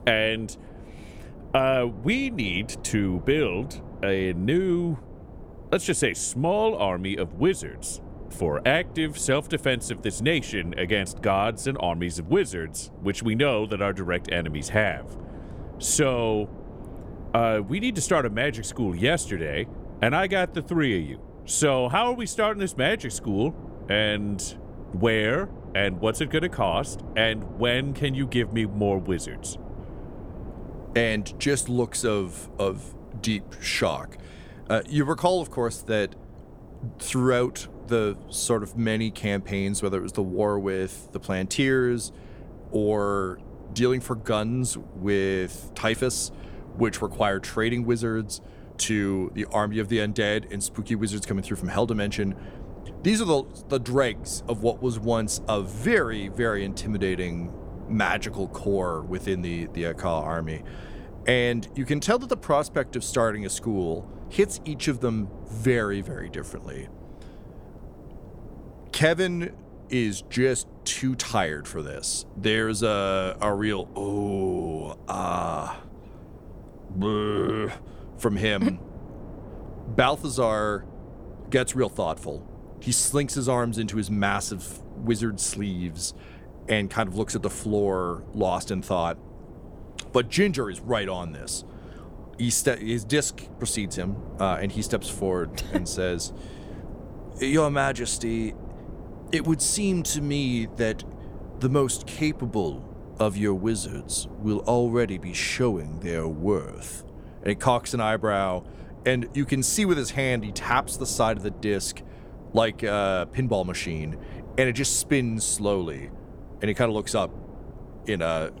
And uh, we need to build a new, let's just say, small army of wizards for active self defense of this nation against gods and armies of wizards, which we know that our direct enemies have. So uh, we need to start a magic school yesterday. And I got the three of you. So how are we starting this magic school and where and what's it going to cost and when can you give me more wizards? And just looks of of deep shock. Uh, you recall of course that throughout the sort of many campaigns whether it was the war with the planteers or dealing for guns with typhus which required trading wizards to the Army of the Undead and spooky wizards coming through from Hell Dimension. These are the, the dregs of what was once a very, very intimidating, magical core within the, the Akala army. And you can tell that the prospect of starting a school hits each of them very, very differently. Kevin is just too tired for this. There's a, a real, oh, ah, uh, from him, Balthazar gets real thoughtful. He slinks his arms into his massive wizard sleeves and kind of looks at the floor, lost in thought. But Ginger is right on this. He st- his disc precedes him, uh, and he steps forward and says, Your Majesty, it would seem to me that the most capable of your wizards will already be showing their worth. And he cocks an eyebrow. And you can see with his hand, he taps the side of the disc like a pinball machine. And it just spins slowly. And he kind of looks up in a,